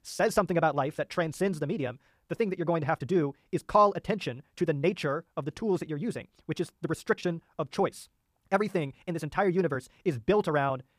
says something about life that transcends the medium the thing that you're going to have to do is call attention to the nature of the tools that you're using which is the restriction of choice everything in this entire universe is built around